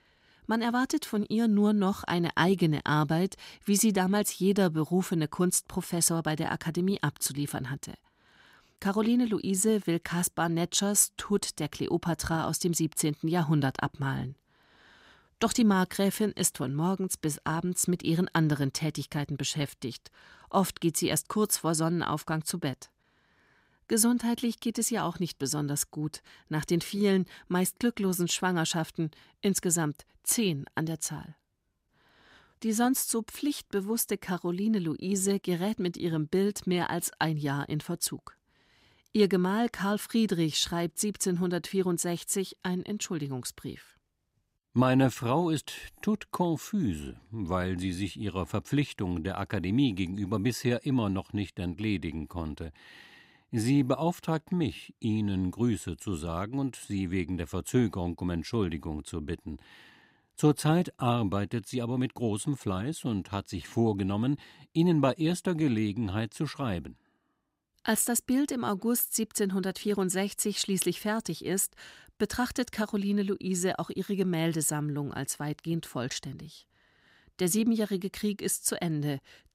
Man erwartet von ihr nur noch eine eigene Arbeit, wie sie damals jeder berufene Kunstprofessor bei der Akademie abzuliefern hatte. Caroline Luise will Caspar Netschers Tod der Kleopatra aus dem 17. Jahrhundert abmalen. Doch die Markgräfin ist von morgens bis abends mit ihren anderen Tätigkeiten beschäftigt. Oft geht sie erst kurz vor Sonnenaufgang zu Bett. Gesundheitlich geht es ihr ja auch nicht besonders gut. Nach den vielen, meist glücklosen Schwangerschaften, insgesamt zehn an der Zahl, die sonst so pflichtbewusste Caroline Luise gerät mit ihrem Bild mehr als ein Jahr in Verzug. Ihr Gemahl Karl Friedrich schreibt 1764 einen Entschuldigungsbrief: Meine Frau ist tut Confuse, weil sie sich ihrer Verpflichtung der Akademie gegenüber bisher immer noch nicht entledigen konnte. Sie beauftragt mich, Ihnen Grüße zu sagen und Sie wegen der Verzögerung um Entschuldigung zu bitten. Zurzeit arbeitet sie aber mit großem Fleiß und hat sich vorgenommen, Ihnen bei erster Gelegenheit zu schreiben. Als das Bild im August 1764 schließlich fertig ist, betrachtet Caroline Luise auch ihre Gemäldesammlung als weitgehend vollständig. Der Siebenjährige Krieg ist zu Ende,